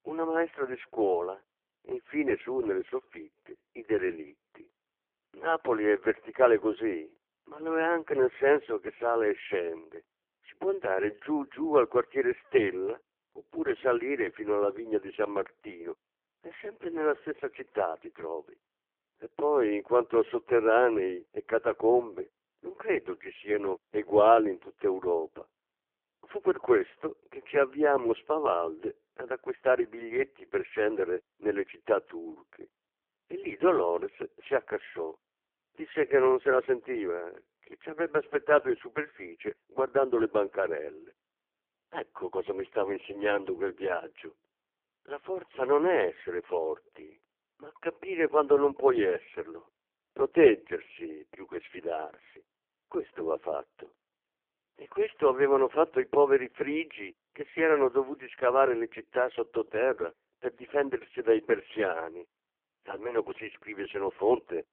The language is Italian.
una maestra di scuola e infine su nelle soffitte i derelitti. Napoli è verticale così, ma lo è anche nel senso che sale e scende. Si può andare giù giù al quartiere Stella oppure salire fino alla vigna di San Martino. È sempre nella stessa città ti trovi. E poi, in quanto a sotterranei e catacombe, non credo ci siano eguali in tutta Europa. Fu per questo che ci avviamo spavalde ad acquistare i biglietti per scendere nelle città turche. E lì Dolores si accasciò, disse che non se la sentiva, che ci avrebbe aspettato in superficie guardando le bancarelle. Ecco cosa mi stava insegnando quel viaggio. La forza non è essere forti, ma capire quando non puoi esserlo, proteggersi più che sfidarsi. Questo va fatto. E questo avevano fatto i poveri Frigi che si erano dovuti scavare le città sottoterra per difendersi dai Persiani. Almeno così scrive Senofonte